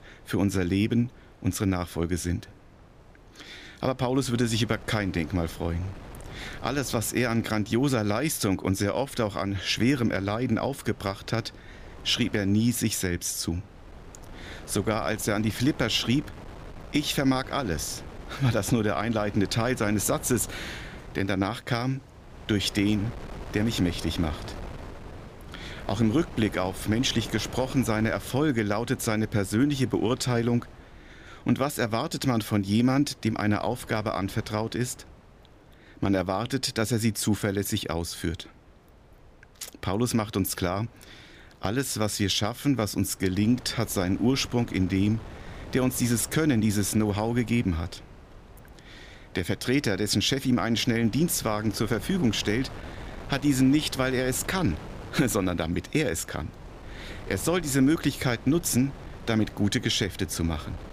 für unser Leben, unsere Nachfolge sind. Aber Paulus würde sich über kein Denkmal freuen. Alles, was er an grandioser Leistung und sehr oft auch an schwerem Erleiden aufgebracht hat, schrieb er nie sich selbst zu. Sogar als er an die Flipper schrieb Ich vermag alles, war das nur der einleitende Teil seines Satzes, denn danach kam durch den, der mich mächtig macht. Auch im Rückblick auf menschlich gesprochen seine Erfolge lautet seine persönliche Beurteilung, und was erwartet man von jemandem, dem eine Aufgabe anvertraut ist? Man erwartet, dass er sie zuverlässig ausführt. Paulus macht uns klar, alles, was wir schaffen, was uns gelingt, hat seinen Ursprung in dem, der uns dieses Können, dieses Know-how gegeben hat. Der Vertreter, dessen Chef ihm einen schnellen Dienstwagen zur Verfügung stellt, hat diesen nicht, weil er es kann, sondern damit er es kann. Er soll diese Möglichkeit nutzen, damit gute Geschäfte zu machen.